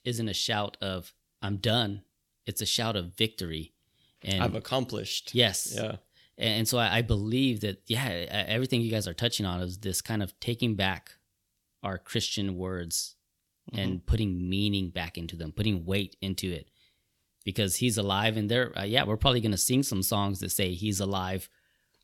isn't a shout of i'm done it's a shout of victory and i've accomplished yes yeah and so i believe that yeah everything you guys are touching on is this kind of taking back our christian words Mm-hmm. and putting meaning back into them putting weight into it because he's alive and there uh, yeah we're probably going to sing some songs that say he's alive